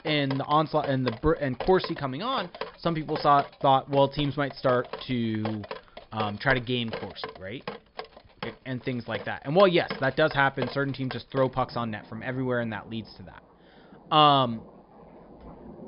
and the onslaught and the and Corsi coming on, some people saw thought, well, teams might start to um, try to game Corsi, right, and things like that. And well, yes, that does happen. Certain teams just throw pucks on net from everywhere, and that leads to that. Um,